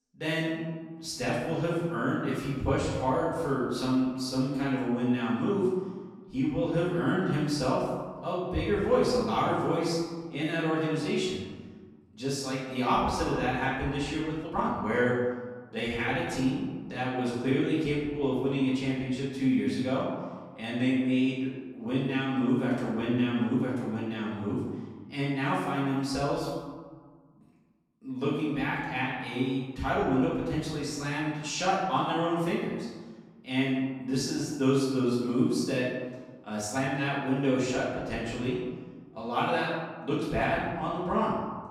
then. Steph will have earned if he pushed hard for some some kind of a win now move he will have earned himself a bigger voice a louder voice in that organization just like the opposite of that happened this year with LeBron where they had a team that was clearly capable of winning a championship 2 years ago and they made win now move after win now move after win now move and now find themselves Looking back at a title window potentially slammed shut on their own fingers, and this is those those moves that uh, slam that window shut potentially. A lot of that looks bad on LeBron,